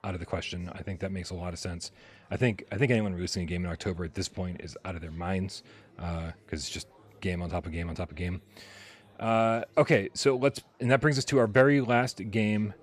out of the question i think that makes a lot of sense i think i think anyone releasing a game in october at this point is out of their minds because uh, it's just game on top of game on top of game uh, okay so let's and that brings us to our very last game